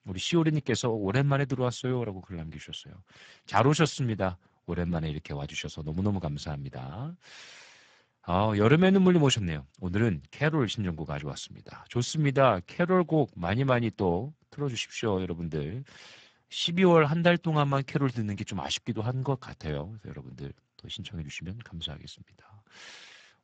우리 시오리님께서 오랜만에 들어왔어요라고 글 남기셨어요. 잘 오셨습니다. 오랜만에 이렇게 와주셔서 너무 너무 감사합니다. 어, 여름에 눈물이 모셨네요. 오늘은 캐롤 신전곡 가져왔습니다. 좋습니다. 캐롤 곡 많이 많이 또 틀어주십시오, 여러분들. 12월 한달 동안만 캐롤 듣는 게좀 아쉽기도 한것 같아요. 그래서 여러분들 더 신청해 주시면 감사하겠습니다.